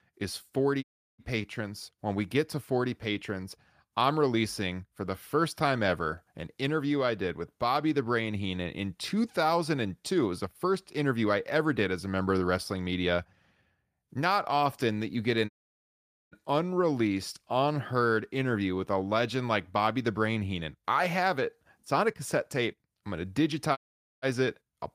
is 40 patrons. When we get to 40 patrons, I'm releasing for the first time ever an interview I did with Bobby the Brain Heenan in 2002. It was the first interview I ever did as a member of the wrestling media. Not often that you get an unreleased, unheard interview with a legend like Bobby the Brain Heenan. I have it. It's on a cassette tape. I'm going to digitize it.